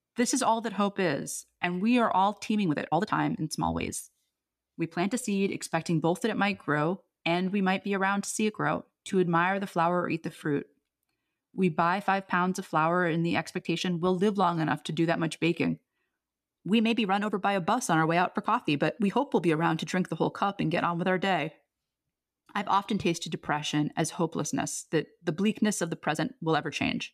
This is all that hope is, and we are all teeming with it all the time in small ways. We plant a seed expecting both that it might grow and we might be around to see it grow, to admire the flower or eat the fruit. We buy five pounds of flour in the expectation we'll live long enough to do that much baking. We may be run over by a bus on our way out for coffee, but we hope we'll be around to drink the whole cup and get on with our day. I've often tasted depression as hopelessness, that the bleakness of the present will ever change,